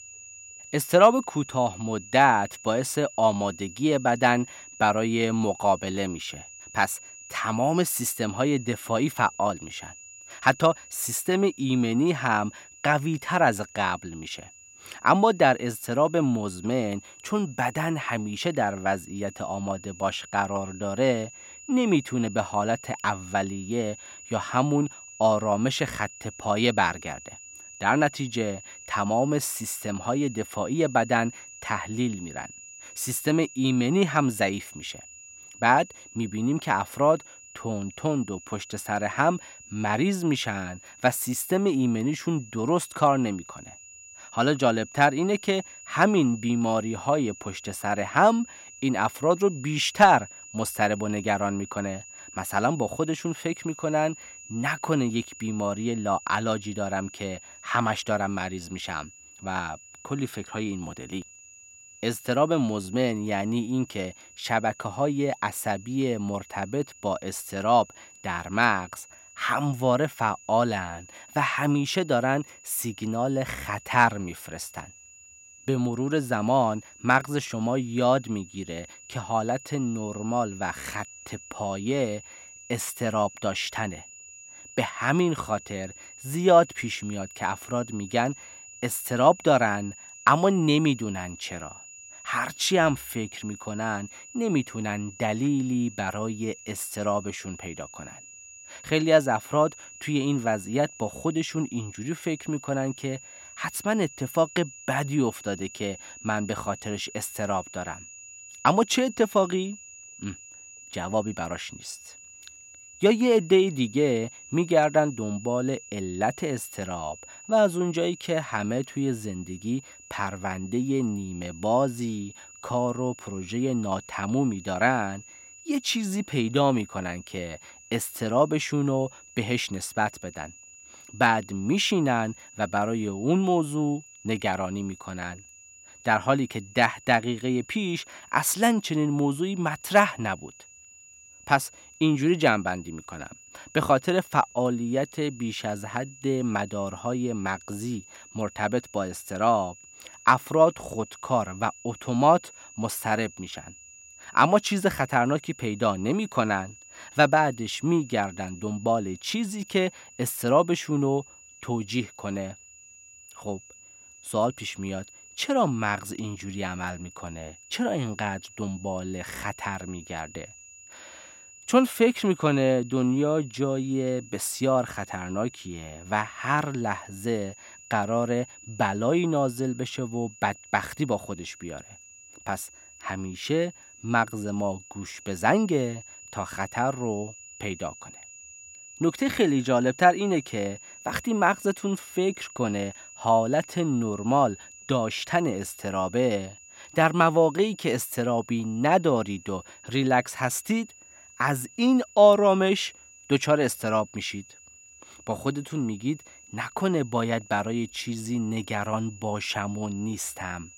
استراب کوتاه مدت باعث آمادگی بدن برای مقابله میشه. پس تمام سیستم های دفاعی فعال میشن. حتی سیستم ایمنی هم قویتر از قبل میشه. اما در اضطراب مزمن چون بدن همیشه در وضعیت آماده باش قرار داره نمیتونه به حالت اولیه یا همون آرامش خط پایه برگرده در نتیجه تمام سیستم های دفاعی بدن تحلیل میرن. سیستم ایمنی هم ضعیف میشه. بعد میبینیم که افراد تون و پشت سر هم مریض میشن و سیستم ایمنیشون درست کار نمیکنه. حالا جالبتر اینه که همین بیماری های پشت سر هم این افراد رو بیشتر مضطرب و نگران میکنه مثلا با خودشون فکر میکنن نکنه یک بیماری لاعلاجی دارم که همش دارم مریض میشم و کلی فکرهای این مدلی اضطراب مزمن یعنی اینکه شبکه های عصبی مرتبط با اضطراب در مغز همواره فعالن و همیشه دارن سیگنال خطر میفرستند. به مرور زمان مغز شما یاد میگیره که حالت نرمال و خط پایه استراب داشتنه به همین خاطر زیاد پیش میاد که افراد میگن استراب دارن اما نمیدونن چرا هرچی هم فکر میکنن نمیتونن دلیلی برای استرابشون پیدا کنن خیلی از افراد توی این وضعیت با خودشون اینجوری فکر میکنن که حتما اتفاق بدی افتاده که من به خاطرش استراب دارم اما چه اتفاقی؟ جوابی براش نیست یا یه عده دیگه میگردن دنبال علت استراب و از اونجایی که همه توی زندگی پرونده نیمه بازی کار و پروژه ناتمومی دارن یه چیزی پیدا میکنن که استرابشونو رو بهش نسبت بدن بعد میشینن و برای اون موضوع نگرانی میکنن در حالی که ده دقیقه پیش اصلا چنین موضوعی مطرح نبود پس اینجوری جنبندی میکنم به خاطر فعالیت بیش از حد مدارهای مغزی مرتبط با استراب افراد خودکار و اتومات مسترب میشن اما چیز خطرناکی پیدا نمی کنن و بعدش می گردن دنبال چیزی که استرابشون رو توجیه کنه. خب سوال پیش میاد چرا مغز اینجوری عمل می کنه؟ چرا اینقدر دنبال خطر می گرده؟ چون فکر می کنه دنیا جای بسیار خطرناکیه و هر لحظه قرار بلایی نازل بشه و بدبختی با خودش بیاره. پس همیشه مغز ما گوش به تا خطر رو پیدا کنه. نکته خیلی جالبتر اینه که وقتی مغزتون فکر کنه حالت نرمال داشتن استرابه در مواقعی که استرابی ندارید و ریلکس هستید از این آرامش دچار استراب میشید. با خودتون میگید نکنه باید برای چیزی نگران باشم و نیستم.